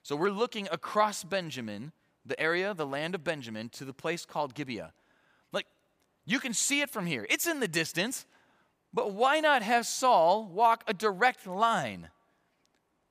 So we're looking across Benjamin, the area, the land of Benjamin, to the place called Gibeah. Like, you can see it from here. It's in the distance. But why not have Saul walk a direct line?